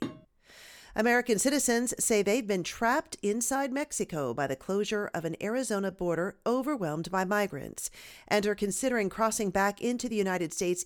American citizens say they've been trapped inside Mexico by the closure of an Arizona border overwhelmed by migrants and are considering crossing back into the United States